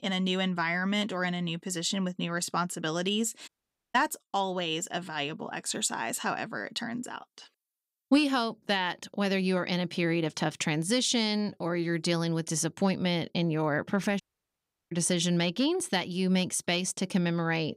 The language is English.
in a new environment or in a new position with new responsibilities. that's always a valuable exercise, however, it turns out. We hope that whether you are in a period of tough transition or you're dealing with disappointment in your professional career decision makings, that you make space to commemorate